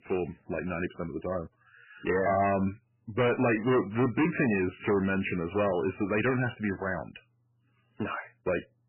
for like 90% of the time. Yeah. Um, but like the, the big thing is to mention as well is that they don't have to be round. No. Like,